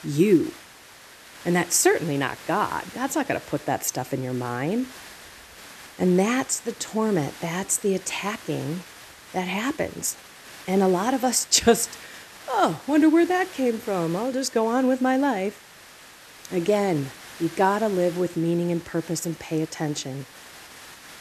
you. And that's certainly not God. God's not going to put that stuff in your mind. And that's the torment, that's the attacking that happens. And a lot of us just, oh, wonder where that came from. I'll just go on with my life. Again, we've got to live with meaning and purpose and pay attention.